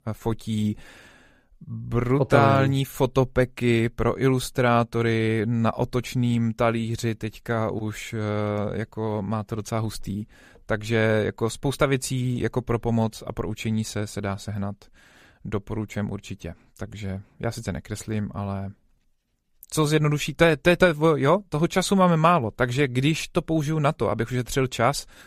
fotí brutální fotopeky pro ilustrátory na otočným talíři teďka už jako má to docela hustý. Takže jako spousta věcí jako pro pomoc a pro učení se, se dá sehnat. Doporučujem určitě. Takže já sice nekreslím, ale co zjednoduší, to, je, to, je, to je, jo, toho času máme málo, takže když to použiju na to, abych ušetřil čas,